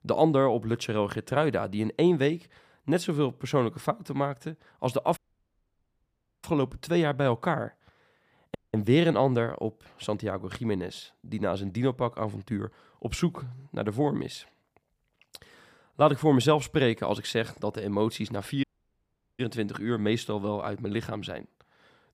De ander op Lucherel Getruida... die in één week net zoveel persoonlijke fouten maakte... als de afgelopen twee jaar bij elkaar. En weer een ander op Santiago Jiménez... die na zijn Dinopak-avontuur op zoek naar de vorm is. Laat ik voor mezelf spreken als ik zeg... dat de emoties na 24 uur meestal wel uit mijn lichaam zijn.